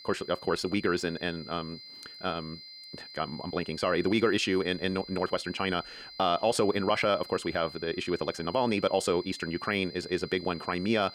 course, of course, the Uyghurs and and um, um, God, I'm, I'm blanking. Sorry, the Uyghur issue in in no- northwestern China. Uh, also in Russia, of course, we have the issue with Alexei Navalny, but also Eastern Ukraine is, is a big one, Crimea.